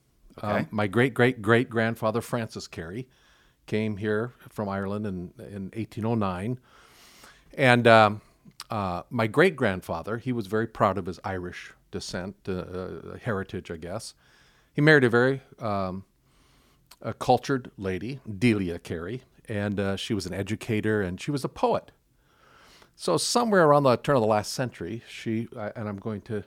um, my great great great grandfather Francis Kerry, came here from Ireland in in 1809, and. Um, uh, my great-grandfather, he was very proud of his Irish descent, uh, uh, heritage, I guess. He married a very um, a cultured lady, Delia Carey, and uh, she was an educator, and she was a poet. So somewhere around the turn of the last century, she, uh, and I'm going to